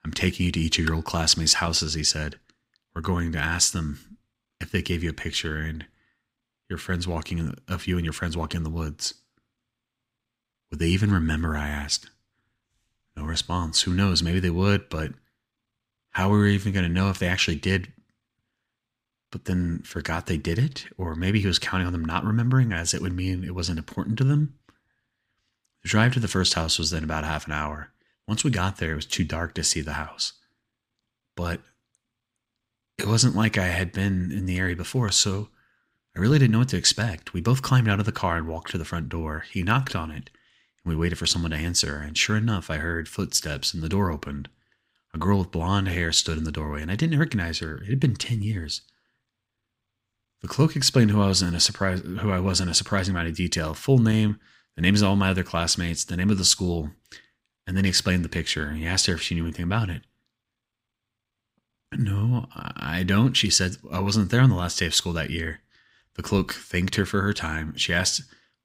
"i'm taking you to each of your old classmates' houses," he said. "we're going to ask them if they gave you a picture, and your friends walking a few, and your friends walking in the woods." "would they even remember?" i asked. no response. who knows? maybe they would, but. How we were we even going to know if they actually did, but then forgot they did it? Or maybe he was counting on them not remembering as it would mean it wasn't important to them? The drive to the first house was then about half an hour. Once we got there, it was too dark to see the house. But it wasn't like I had been in the area before, so I really didn't know what to expect. We both climbed out of the car and walked to the front door. He knocked on it, and we waited for someone to answer. And sure enough, I heard footsteps, and the door opened. A girl with blonde hair stood in the doorway, and I didn't recognize her. It had been ten years. The cloak explained who I was in a surprise, who I was in a surprising amount of detail: full name, the names of all my other classmates, the name of the school, and then he explained the picture and he asked her if she knew anything about it. No, I don't," she said. "I wasn't there on the last day of school that year." The cloak thanked her for her time. She asked